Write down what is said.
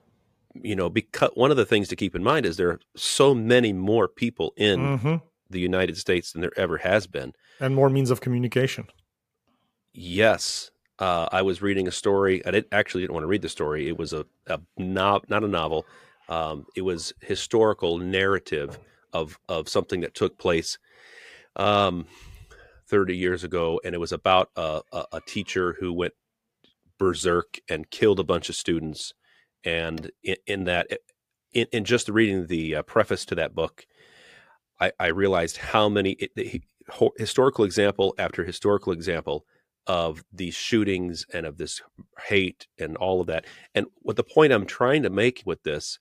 you know, because one of the things to keep in mind is there are so many more people in mm-hmm. the United States than there ever has been and more means of communication yes uh, i was reading a story i actually didn't want to read the story it was a, a no, not a novel um, it was historical narrative of, of something that took place um, 30 years ago and it was about a, a teacher who went berserk and killed a bunch of students and in, in, that, in, in just reading the preface to that book i, I realized how many it, it, he, Historical example after historical example of these shootings and of this hate and all of that. And what the point I'm trying to make with this